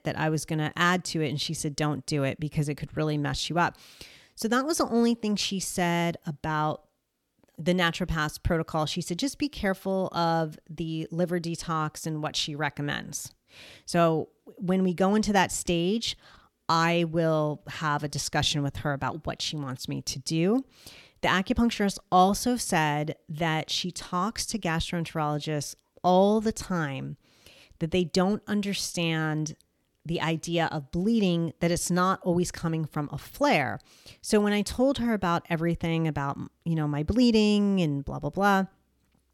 that I was going to add to it. And she said, don't do it because it could really mess you up. So that was the only thing she said about the naturopath protocol. She said, just be careful of the liver detox and what she recommends. So when we go into that stage, I will have a discussion with her about what she wants me to do the acupuncturist also said that she talks to gastroenterologists all the time that they don't understand the idea of bleeding that it's not always coming from a flare. So when I told her about everything about, you know, my bleeding and blah blah blah